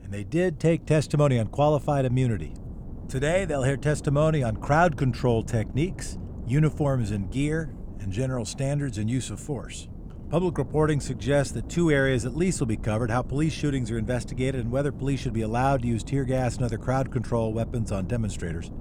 and they did take testimony on qualified immunity. Today, they'll hear testimony on crowd control techniques. Uniforms and gear, and general standards and use of force. Public reporting suggests that two areas at least will be covered how police shootings are investigated and whether police should be allowed to use tear gas and other crowd control weapons on demonstrators.